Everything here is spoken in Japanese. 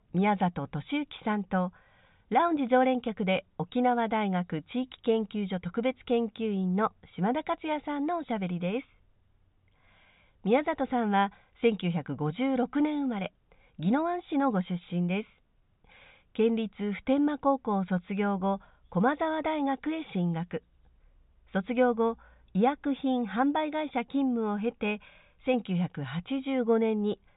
宮里俊之さんとラウンジ常連客で沖縄大学地域研究所特別研究員の島田克也さんのおしゃべりです宮里さんは1956年生まれ宜野湾市のご出身です県立普天間高校卒業後駒沢大学へ進学卒業後医薬品販売会社勤務を経て1985年に